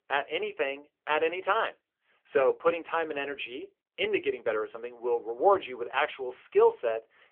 at anything at any time. So, putting time and energy into getting better at something will reward you with actual skill set,